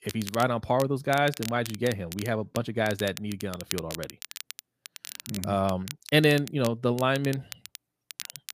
If he's right on par with those guys, then why'd you get him? We have a bunch of guys that need to get on the field already. Mm-hmm. Um, and then you know the linemen,